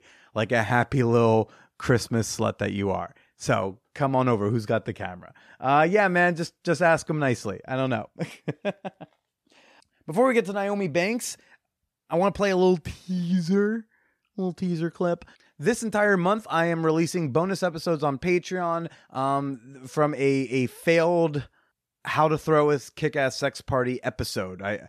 like a happy little christmas slut that you are so come on over who's got the camera uh yeah man just just ask them nicely i don't know before we get to Naomi Banks i want to play a little teaser a little teaser clip this entire month, I am releasing bonus episodes on Patreon um, from a, a failed how to throw a kick ass sex party episode. I,